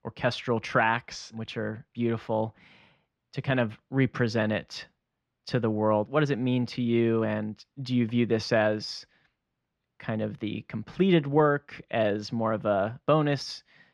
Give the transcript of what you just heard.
orchestral tracks, which are beautiful, to kind of represent it to the world. What does it mean to you? And do you view this as kind of the completed work, as more of a bonus